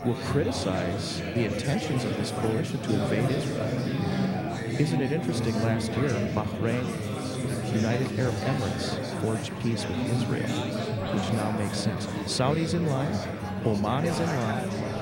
will criticize the intentions of this coalition to invade Israel. Mm. Isn't it interesting? Last year, Bahrain, United Arab Emirates forged peace with Israel, mm-hmm. which now makes sense. Saudi's in line, Oman is in line,